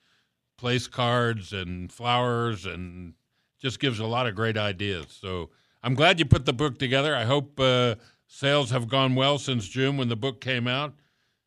place cards and flowers and just gives a lot of great ideas. So I'm glad you put the book together. I hope uh, sales have gone well since June when the book came out, Uh,